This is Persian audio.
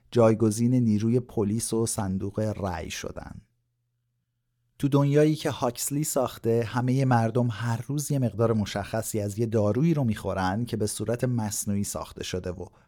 جایگزین نیروی پلیس و صندوق رأی شدند تو دنیایی که هاکسلی ساخته همه مردم هر روز یه مقدار مشخصی از یه دارویی رو میخورن که به صورت مصنوعی ساخته شده و